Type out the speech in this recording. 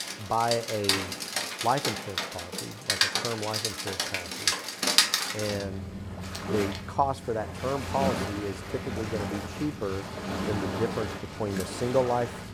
buy a life insurance policy like a term life insurance policy and the cost for that term policy is typically going to be cheaper than the difference between the single life